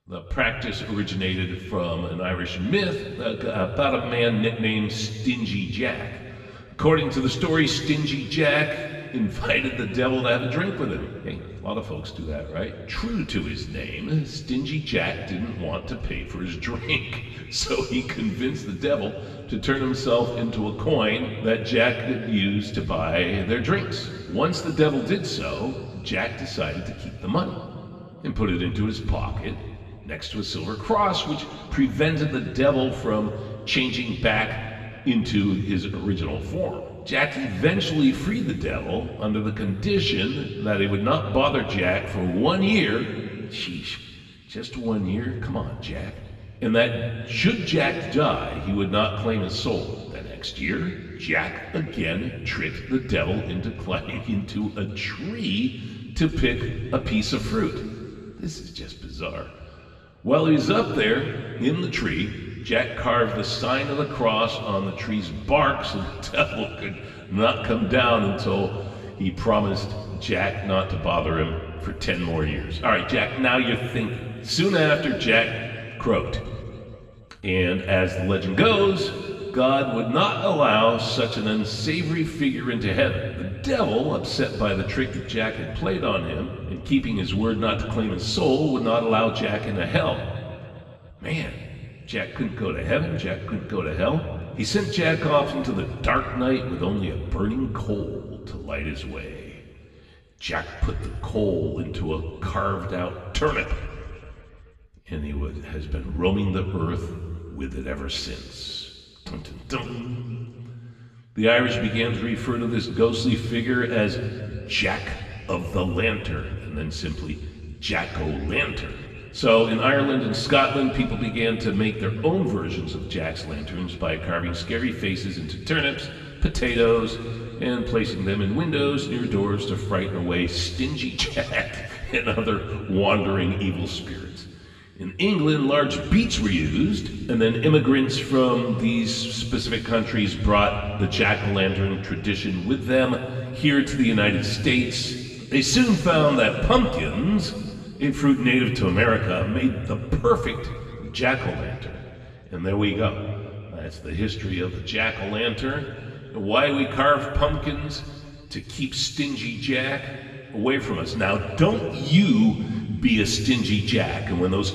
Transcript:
The practice originated from an Irish myth about a man nicknamed Stingy Jack. According to the story, Stingy Jack. Invited the devil to have a drink with him. Hey, a lot of folks do that, right? True to his name, Stingy Jack didn't want to pay for his drink, so he convinced the devil to turn himself into a coin that Jack could use to buy their drinks. Once the devil did so, Jack decided to keep the money and put it into his pocket next to a silver cross, which prevented the devil from changing back into his original form jack eventually freed the devil under the condition that he would not bother jack for one year sheesh just one year come on jack and that should jack die he would not claim his soul the next year jack again tricked the devil into climbing into a tree to pick a piece of fruit. this is just bizarre while he's up there in the tree. Jack carved the sign of the cross on the tree's bark so the devil could not come down until he promised Jack not to bother him for 10 more years. All right, Jack, now you're thinking. Soon after, Jack croaked. And as the legend goes, God would not allow such an unsavory figure into heaven. The devil, upset by the trick that Jack had played on him and keeping his word not to claim his soul, would not allow Jack into hell. Man jack couldn't go to heaven, jack couldn't go to hell. he sent jack off into the dark night with only a burning coal to light his way. jack put the coal into a carved out turnip, and he was, has been roaming the earth with it ever since. Dun, dun, dun. the irish began to refer to this ghostly figure as jack of the lantern, and then simply jack o' lantern. So, in Ireland and Scotland, people began to make their own versions of Jack's Lanterns by carving scary faces into turnips, potatoes, and placing them in windows near doors to frighten away stingy Jack and other wandering evil spirits. In England, large beets were used, and then immigrants from these specific countries brought the Jack-o'-lantern tradition with them here to the United States. They soon found that pumpkins. A fruit native to America made the perfect jack o' lantern. And there we go. That's the history of the jack o' lantern and why we carve pumpkins to keep stingy Jack away from us. Now, don't you be a stingy Jack. And when those